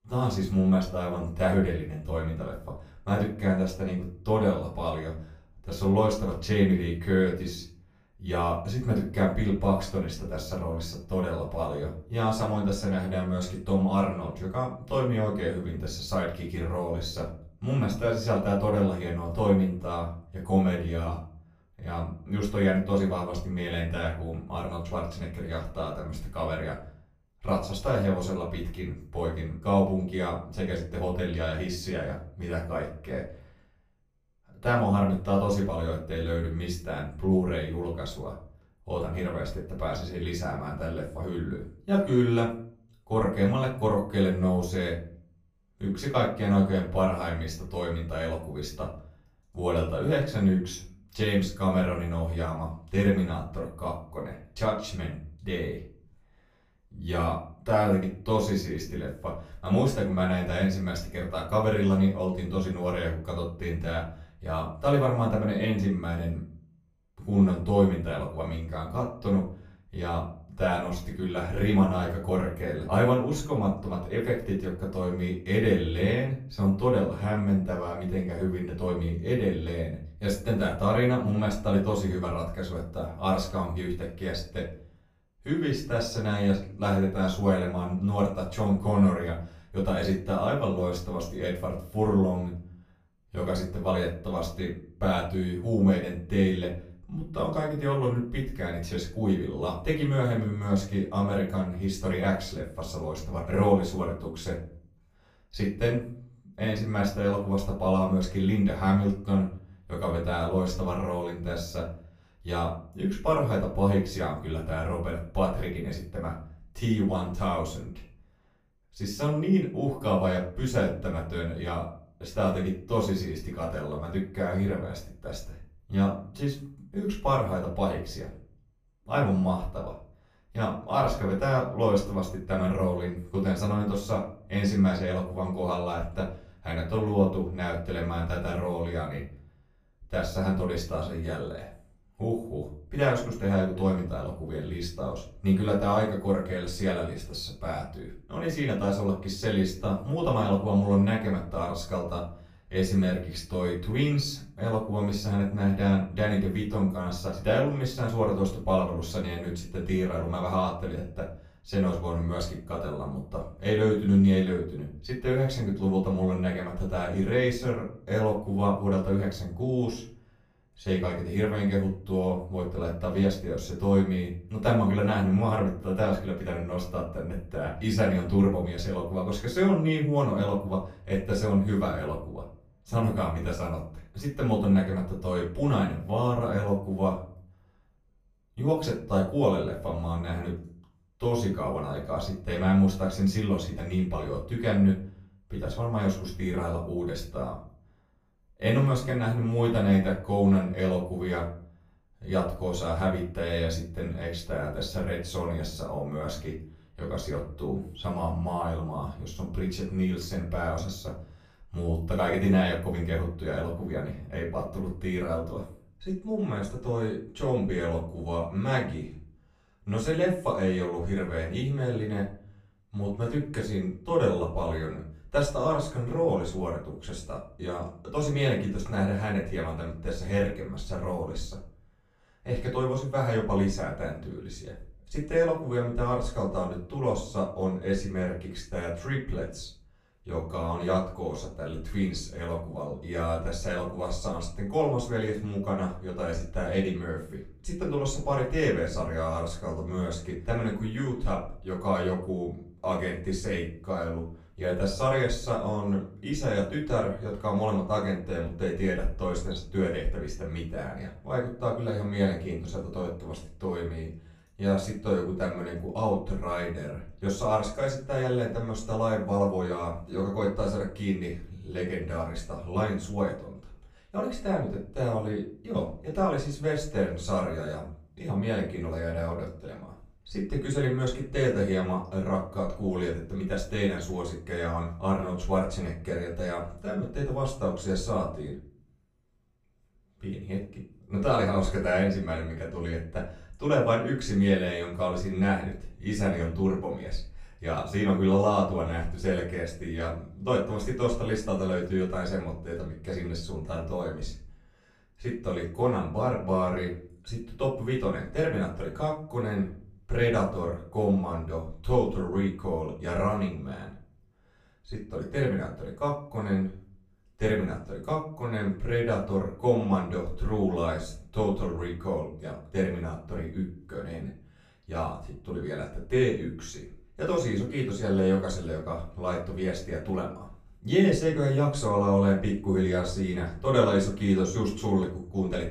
tämä on siis mun mielestä aivan täydellinen toimintaleffa. Mä tykkään tästä niinku todella paljon. Tässä on loistava Jamie Lee Curtis, ja sit mä tykkään Bill Paxtonista tässä roolissa todella paljon. Ja samoin tässä nähdään myöskin Tom Arnold, joka toimii oikein hyvin tässä sidekickin roolissa. Mun mielestä tämä sisältää todella hienoa toimintaa ja komediaa. Ja just on jäänyt tosi vahvasti mieleen tää, kun Arnold Schwarzenegger jahtaa tämmöstä kaveria ratsasta ja hevosella pitkin poikin kaupunkia sekä sitten hotellia ja hissiä ja mitä kaikkea. Tämä harmittaa tosi paljon, ettei löydy mistään Blu-ray-julkaisua. Ootan hirveästi, että pääsisi lisäämään tälleffa hyllyyn. Ja kyllä, korkeammalle korokkeelle nousee yksi kaikkien oikein parhaimmista toiminta-elokuvista. Vuodelta 1991. James Cameronin ohjaama. Terminator 2, Judgment Day. Ja, tää on tosi siisti leffa. Mä muistan, kun mä näin tää ensimmäistä kertaa kaverillani, niin oltiin tosi nuoria, kun katsottiin tää. Ja tää oli varmaan tämmönen ensimmäinen kunnon toimintaelokuva, minkä on kattonut. Ja tää nosti kyllä riman aika korkealle. Aivan uskomattomat efektit, jotka toimii edelleen. Se on todella hämmentävää, mitenkä hyvin ne toimii edelleen. Ja sitten tää tarina, mun mielestä oli tosi hyvä ratkaisu, että Arska onkin yhtäkkiä sitten hyvissä tässä näin ja lähetetään suojelemaan nuorta John Connoria, jota esittää aivan loistavasti Edward Furlong, joka sitten valitettavasti päätyi huumeiden teille, mutta on kaiket ollut nyt pitkään itse asiassa kuivilla. Teki myöhemmin myöskin American History X-leffassa loistavan roolisuorituksen. Sitten ensimmäistä elokuvasta palaa myöskin Linda Hamilton, joka vetää loistavan roolin tässä. Ja yksi parhaita pahiksia on kyllä tämä Robert Patrickin esittämä T-1000. Siis se on niin uhkaava ja pysäyttämätön ja sitä on tosi siisti katella. Mä tykkään hirveästi tästä. Ja siis yksi parhaita pahiksia. Aivan mahtava. Ja Arska vetää loistavasti tämän roolin, kuten sanoin tuossa ensimmäisen elokuvan kohdalla, että hänet on luotu näyttelemään tätä roolia, niin tässä hän todistaa sen jälleen. Huhhuh. Pitää joskus tehdä joku toiminta-elokuvien listaus, niin kyllä tämä aika korkealle siellä listassa päätyy. No niin, siinä taisi ollakin se lista. Muutama elokuva mulla on näkemättä Arskalta. Esimerkiksi toi Twins-elokuva, missä hänet nähdään Danny Viton kanssa. Sitä ei ollut missään suoratoistopalvelussa, niin en nyt sitten tiirailu. Mä vähän ajattelin, että sen olisi voinut myöskin katella, mutta ei löytynyt, niin ei löytynyt. Sitten 90-luvulta mulla on näkemättä tämä Eraser-elokuva vuodelta 1996. Se ei kaiketi hirveän kehuttua. Voitte laittaa viestiä, jos se toimii. No tämän mä oon kyllä nähnyt. Mua että tämä pitänyt nostaa tänne Tää Isäni on turbomies elokuva, koska se on niin huono elokuva, että se on hyvä elokuva. Sanokaa, mitä sanotte. Sitten multa on näkemättä toi Punainen vaara elokuva. Juokset tai kuole leffa mä oon nähnyt tosi kauan aikaa sitten. Ja mä en muistaakseni silloin siitä niin paljon tykänny, Pitäisi varmaan joskus tiirailla uudestaan. En ole myöskään nähnyt muita näitä Kounan elokuvia jatkoosaa, hävittäjä ja sitten ekstää tässä. Red Soniassa on myöskin, joka sijoittuu samaan maailmaan, jossa on Bridget Nielsen pääosassa. Mutta kaiketin nämä ei ole kovin kehuttuja elokuvia, niin ei paattunut tiirailtua. Sitten mun mielestä toi Jombi-elokuva, Maggie. No se leffa ei ollut hirveän ihmeellinen, mutta mä tykkäsin todella paljon tästä Arskan roolisuorituksesta. Ja tosi mielenkiintoista nähdä hänet hieman tässä herkemmässä roolissa. Ehkä toivoisin vähän jopa lisää tämän tyylisiä. Sitten elokuvia, mitä Arskalta on nyt tulossa, on esimerkiksi tämä Triplets, joka on jatkoosa tälle Twins-elokuvalle. Ja tässä elokuvassa on sitten kolmas veljes mukana, jota esittää Eddie Murphy. Sitten on tulossa pari TV-sarjaa Arskalta myöskin. Tämmönen kuin YouTube, joka on joku agenttiseikkailu. Ja tässä sarjassa on isä ja tytär, jotka on molemmat agentteja, mutta ei tiedä toistensa työtehtävistä mitään. Ja vaikuttaa kyllä ihan mielenkiintoiselta, toivottavasti toimii. Ja sitten on joku tämmönen kuin Outrider, jossa arskaisit esittää jälleen tämmöstä lainvalvojaa, joka koittaa saada kiinni legendaarista lainsuojatonta. Ja oliks tää nyt, että tää oli... Joo. Ja tää oli siis Western-sarja ja ihan mielenkiinnolla jäädään odottelemaan. Sitten kyselin myöskin teiltä hieman, rakkaat kuulijat, että mitäs teidän suosikkeja on Arnold Schwarzeneggeriltä ja tämmöitä teitä vastauksia saatiin. Pieni hetki. No tää oli hauska tää ensimmäinen, mikä tuli, että tulee vain yksi mieleen, jonka olisin nähnyt. Isäni on turbomies. Ja siinä on kyllä laatua nähty selkeästi ja toivottavasti tosta listalta löytyy jotain semmoitteita, mikä sinne suuntaan toimis. Sitten oli konan Barbaari. Sitten Top 5, Terminator 2, Predator, Commando, Total Recall ja Running Man. Sitten oli Terminaattori 2. Terminaattori 2, Predator, Commando, True Lies, Total Recall ja Terminaattori 1. Ja sitten tuli vielä, että T1. Ja tosi iso kiitos jälleen jokaiselle, joka laitto viestiä tulemaan. Jees, eiköhän jakso ala pikkuhiljaa siinä. Todella iso kiitos just sulle, kun